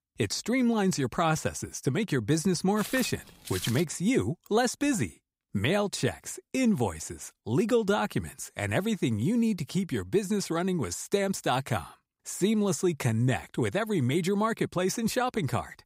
It streamlines your processes to make your business more efficient, which makes you less busy. Mail checks, invoices, legal documents, and everything you need to keep your business running with Stamps.com seamlessly connect with every major marketplace and shopping cart.